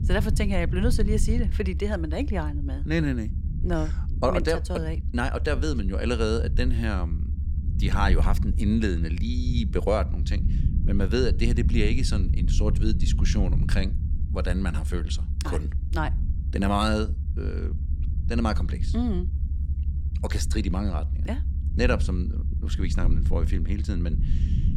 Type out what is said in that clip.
så derfor tænker jeg, at jeg bliver nødt til at lige at sige det, fordi det havde man da ikke regnet med. Nej, nej, nej. Nå, og, og der, af. Og, nej. Og der ved man jo allerede, at den her. De har jo haft en indledende lige berørt nogle ting, men man ved, at det her det bliver ikke sådan en sort-hvid diskussion omkring, hvordan man har følelser sig. Kun nej, nej. den. er meget, øh, Den er meget kompleks. Mm-hmm. Og kan stride i mange retninger. Ja. Netop som. Nu skal vi ikke snakke om den forrige film hele tiden, men